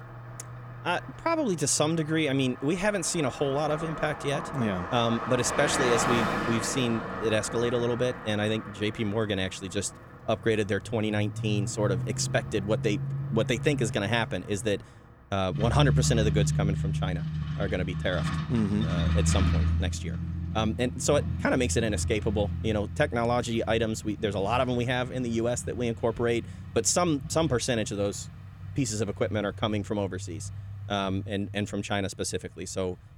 probably to some degree, I mean, we haven't seen a whole lot of impact yet,, yeah. um, but especially as we we've, we've seen it escalate a little bit, and I think JP Morgan actually just upgraded their 2019 sort of expected what they what they think is going to happen is that uh, 100% of the goods coming from China are going to be tariffed mm-hmm. uh, at some point next year. Um, And so it kind of makes it inescapable, you know. Technology items, We, there's a lot of them we have in the U.S. that we incorporate, but some some percentage of those pieces of equipment are coming from overseas, um, and and from China specifically. So